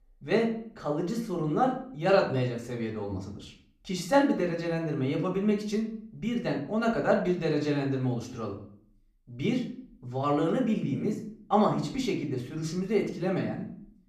ve kalıcı sorunlar yaratmayacak seviyede olmasıdır. Kişisel bir derecelendirme yapabilmek için birden ona kadar bir derecelendirme oluşturalım. 1- Varlığını bildiğimiz ama hiçbir şekilde sürüşümüzü etkilemeyen.